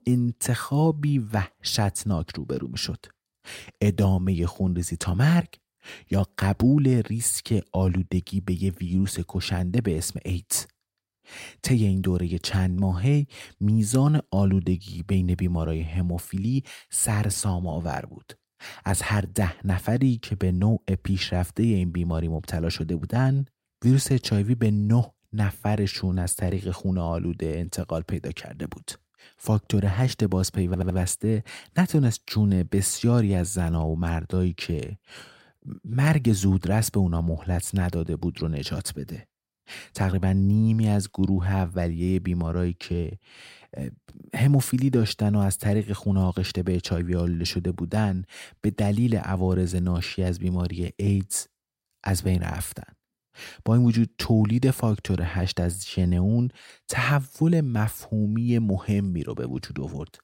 انتخابی وحشتناک روبرو می شد ادامه خونریزی تا مرگ یا قبول ریسک آلودگی به یه ویروس کشنده به اسم ایت طی این دوره چند ماهه میزان آلودگی بین بیمارای هموفیلی سرسام آور بود از هر ده نفری که به نوع پیشرفته این بیماری مبتلا شده بودند ویروس چایوی به نه نفرشون از طریق خون آلوده انتقال پیدا کرده بود فاکتور هشت باز پیوسته نتونست جون بسیاری از زنها و مردایی که مرگ زودرس به اونا مهلت نداده بود رو نجات بده تقریبا نیمی از گروه اولیه بیمارایی که هموفیلی داشتن و از طریق خون آغشته به چایوی شده بودن به دلیل عوارض ناشی از بیماری ایدز از بین رفتن با این وجود تولید فاکتور هشت از جنون تحول مفهومی مهمی رو به وجود آورد.